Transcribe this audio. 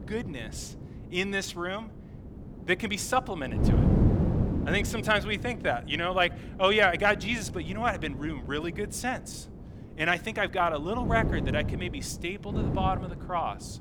goodness in this room that can be supplemented to it. I think sometimes we think that, you know, like, oh yeah, I got Jesus, but you know what? I've been really good since. And I think I've got a little record that I can maybe staple to the bottom of the cross